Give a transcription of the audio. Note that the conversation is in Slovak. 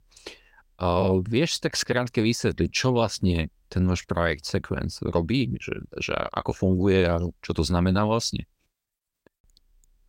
uh, vieš tak skrátke vysvetliť, čo vlastne ten váš projekt Sequence robí, že, že, ako funguje a čo to znamená vlastne?